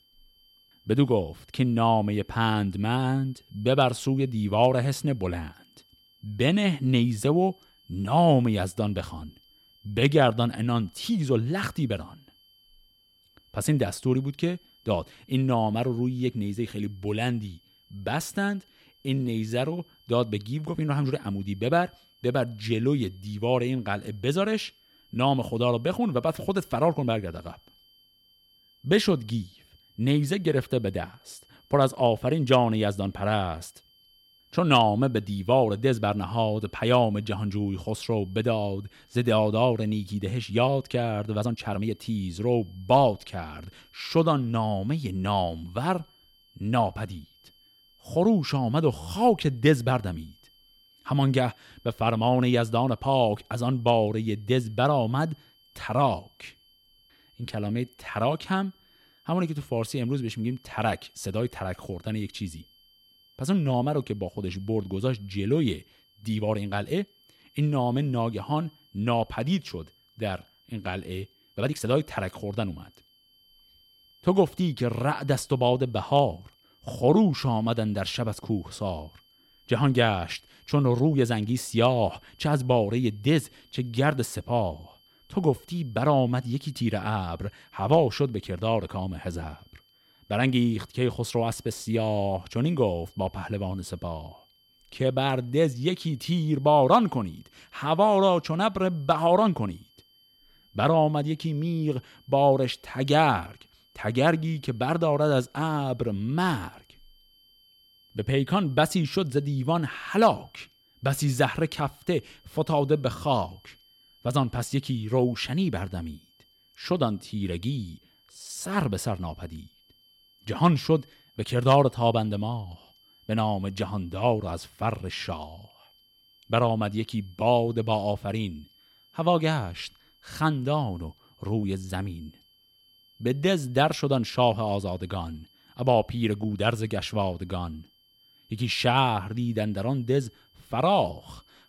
دو گفت که نامه پندمند ببر سوی دیوار حسن بلند بنه نیزه و نام یزدان بخوان بگردان انان تیز و لختی بران پس این دستوری بود که داد این نامه رو روی یک نیزه خیلی بلندی بستند این نیزه رو داد به گیف گفت این رو همجور عمودی ببر ببر جلوی دیوار این قلعه بذارش نام خدا رو بخون و بعد خودت فرار کن برگرد عقب بشد گیف نیزه گرفته به دست پر از آفرین جان یزدان پرست چون نامه به دیوار دز برنهاد پیام جهانجوی خسرو بداد زده نیکیدهش نیکیدهش یاد کرد و از آن چرمه تیز رو باد کرد شد آن نامه نامور ناپدید خروش آمد و خاک دز بردمید همانگه به فرمان یزدان پاک از آن باره دز برآمد تراک این کلمه تراک هم همونی که تو فارسی امروز بهش میگیم ترک صدای ترک خوردن یک چیزی پس اون نامه رو که با خودش برد گذاشت جلوی دیوار این قلعه این نامه ناگهان ناپدید شد در این قلعه و بعد یک صدای ترک خوردن اومد تو گفتی که رع دست و باد بهار خروش آمدن در شب از کوهسار جهان گشت چون روی زنگی سیاه چه از باره دز چه گرد سپاه تو گفتی برآمد یکی تیر ابر هوا شد به کردار کام هزب برانگیخت که خسرو اسب سیاه چون این گفت با پهلوان سپاه که بر دز یکی تیر باران کنید هوا را چون ابر بهاران کنید بر آمد یکی میغ بارش تگرگ تگرگی که بردارد از ابر مرگ به پیکان بسی شد ز دیوان هلاک بسی زهره کفته فتاده به خاک و آن پس یکی روشنی بردمید شدان تیرگی سر به سر ناپدی جهان شد و کردار تابند ماه به نام جهاندار از فر شاه برآمد یکی باد با آفرین هوا گشت خندان و روی زمین به دز در شدن شاه آزادگان ابا پیر گودرز گشوادگان یکی شهر دیدن در آن دز فراخ